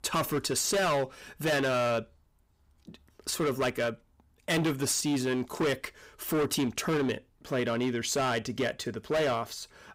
tougher to sell than a sort of like a end of the season quick four team tournament played on either side to get to the playoffs.